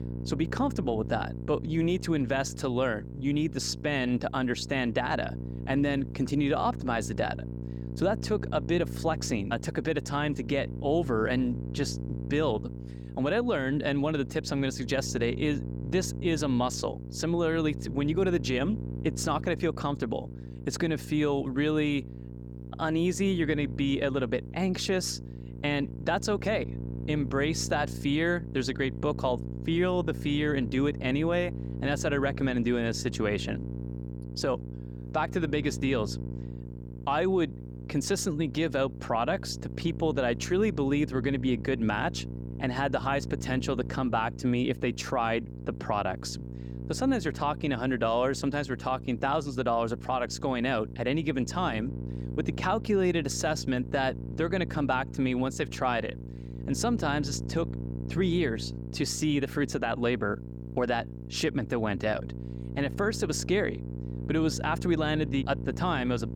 So be comfortable with that. But you need to invest to learn. You need to spend to understand data. And then continue to optimize the data. So that took a bit of flexing. It took a bit of time to get over and just build. And what I learned, and one of the tips I'm going to suggest today is this is a muscle. Similarly, when you go to the gym, it's not going to feel comfortable. It's going to feel really uneasy. You're going to be a little bit anxious, and that's okay. Embrace that fear. There's a great book called "Feel the Fear and Do It Anyway," and that's what I recommend doing in this situation. So. Back to the biggest deals, I would consistently give out products to people that I truly believed were going to be a good match and had the highest potential to come back to me if they tried the products. So sometimes we are talking $100, sometimes we're talking thousands of dollars of products going out at any given time with the calculated assessment that they're going to come back to me once they've tried it. And sometimes it took 3 years to see the fruits of that labor or that shipment that went out. And at first it was scary. But it was after we landed the, at the time, it was the